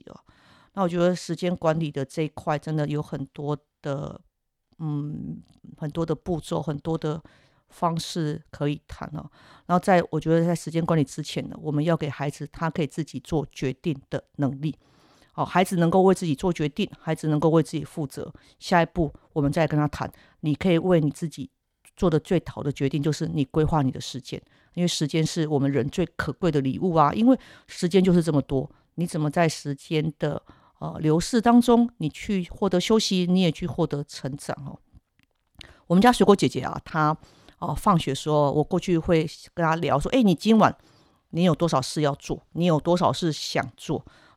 啊？那我觉得时间管理的这一块真的有很多的，嗯，很多的步骤，很多的方式可以谈哦。然后在，在我觉得在时间管理之前呢，我们要给孩子他可以自己做决定的能力。好、哦，孩子能够为自己做决定，孩子能够为自己负责。下一步我们再跟他谈，你可以为你自己做的最好的决定就是你规划你的时间，因为时间是我们人最可贵的礼物啊。因为时间就是这么多，你怎么在时间的哦、呃，流逝当中，你去获得休息，你也去获得成长哦。我们家水果姐姐啊，她哦、呃，放学说，我过去会跟她聊说，哎，你今晚你有多少事要做？你有多少事想做